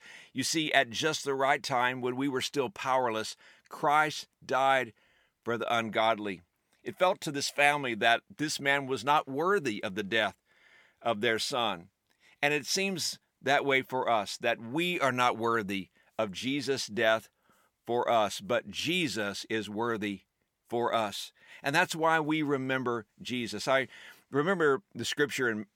You see, at just the right time, when we were still powerless, Christ died for the ungodly. It felt to this family that this man was not worthy of the death of their son. And it seems that way for us that we are not worthy of Jesus' death for us, but Jesus is worthy for us. And that's why we remember Jesus. I remember the scripture in